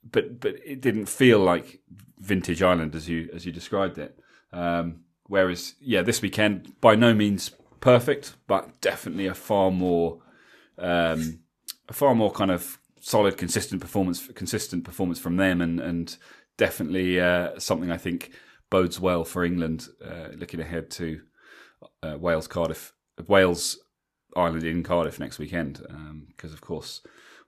but but it didn't feel like vintage Island as you as you described it. Um, whereas yeah, this weekend by no means perfect, but definitely a far more um, a far more kind of solid, consistent performance consistent performance from them, and and definitely uh, something I think bodes well for England uh, looking ahead to. Uh, Wales Cardiff, uh, Wales, Ireland in Cardiff next weekend. Because um, of course,